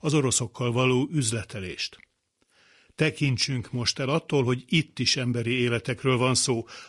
az oroszokkal való üzletelést tekintsünk most el attól, hogy itt is emberi életekről van szó,